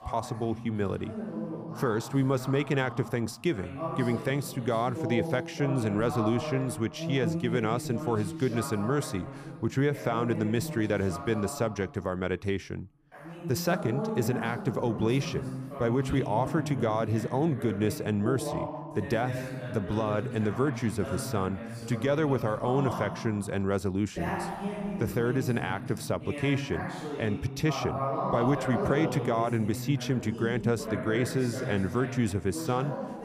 possible humility. First, we must make an act of thanksgiving, giving thanks to God for the affections and resolutions which He has given us and for His goodness and mercy, which we have found in the mystery that has been the subject of our meditation. The second is an act of oblation, by which we offer to God His own goodness and mercy, the death, the blood, and the virtues of His Son, together with our own affections and resolutions. The third is an act of supplication and petition, by which we pray to God and beseech Him to grant us the graces and virtues of His Son,